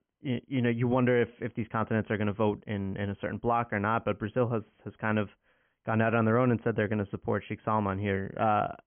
you know you wonder if if these continents are going to vote in in a certain block or not, but Brazil has has kind of gone out on their own and said they're going to support Sheikh Salman here. Uh